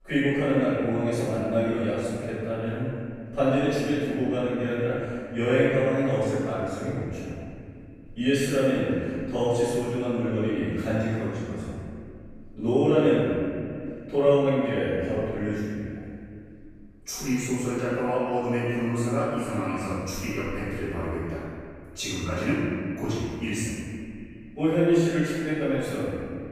귀국하는 날 공항에서 만나기로 약속했다면 반지는 집에 두고 가는 게 아니라 여행 가방에 넣었을 가능성이 높죠. 이에스라면 더없이 소중한 물건이니 간직하고 싶어서. 노라면은 돌아오는 길에 바로 돌려주기 위해. 추리 소설 작가와 어둠의 변호사가 이 상황에서 추리력 배틀을 벌이고 있다. 지금까지는 고진 1승 오현희 씨를 찾겠다면서